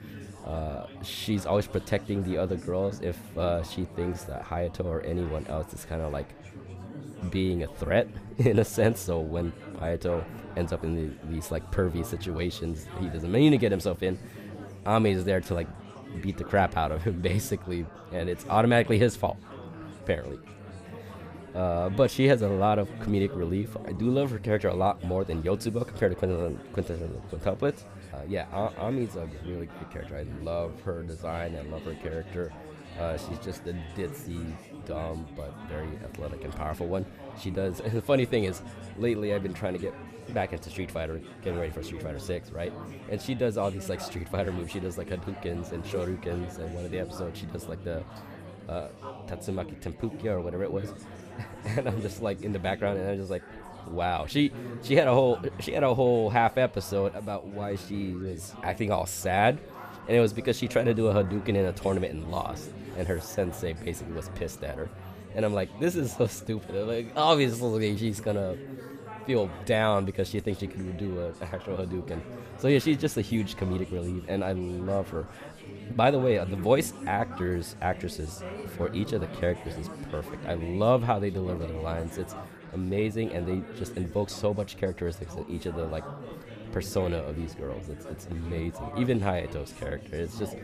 uh, she's always protecting the other girls if uh, she thinks that Hayato or anyone else is kind of like being a threat in a sense. So when Hayato ends up in the, these like pervy situations that he doesn't mean to get himself in, Ami is there to like beat the crap out of him basically. And it's automatically his fault, apparently. Uh, but she has a lot of comedic relief. I do love her character a lot more than Yotsuba compared to Quinten- Quinten- Quintuplets. Uh, yeah, a- Ami's a really great character. I love her design. I love her character. Uh, she's just a ditzy, dumb but very athletic and powerful one. She does and the funny thing is lately I've been trying to get back into Street Fighter, getting ready for Street Fighter Six, right? And she does all these like Street Fighter moves. She does like Hadoukens and Shoryuken's, and one of the episodes she does like the uh, Tatsumaki Tempukya or whatever it was and i'm just like in the background and i'm just like wow she she had a whole she had a whole half episode about why she was acting all sad and it was because she tried to do a hadouken in a tournament and lost and her sensei basically was pissed at her and i'm like this is so stupid I'm like obviously she's gonna feel down because she thinks she could do a, an actual hadouken so yeah she's just a huge comedic relief and i love her by the way the voice actors actresses for each of the characters is perfect. I love how they deliver their lines. It's amazing, and they just invoke so much characteristics in each of the like persona of these girls. It's it's amazing. Even Hayato's character. It's just